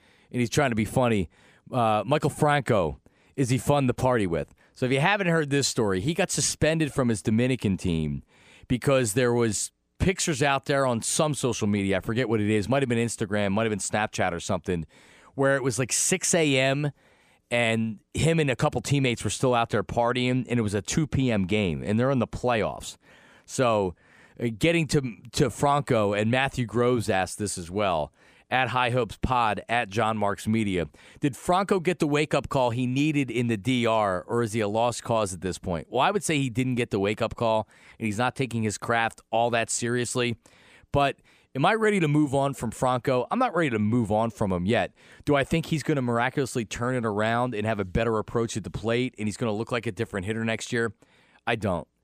and he's trying to be funny, uh, Michael Franco, is he fun to party with? So if you haven't heard this story, he got suspended from his Dominican team because there was pictures out there on some social media i forget what it is might have been instagram might have been snapchat or something where it was like 6 a.m and him and a couple teammates were still out there partying and it was a 2 p.m game and they're in the playoffs so getting to, to franco and matthew groves asked this as well at High Hopes Pod at John Marks Media. Did Franco get the wake up call he needed in the DR, or is he a lost cause at this point? Well, I would say he didn't get the wake up call, and he's not taking his craft all that seriously. But am I ready to move on from Franco? I'm not ready to move on from him yet. Do I think he's going to miraculously turn it around and have a better approach at the plate, and he's going to look like a different hitter next year? I don't.